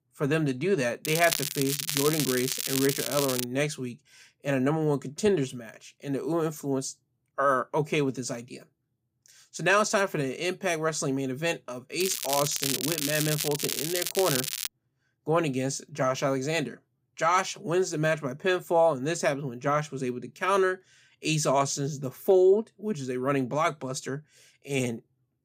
for them to do that, they have to face Jordan Grace and Rachel Ellering next week in a number one contender's match. And the U Influence are okay with this idea. So now it's time for the Impact Wrestling Main event of Ace Austin with Mad Men Fulton in their corner going against Josh Alexander. Josh wins the match by pinfall, and this happens when Josh was able to counter Ace Austin's The Fold, which is a running blockbuster, and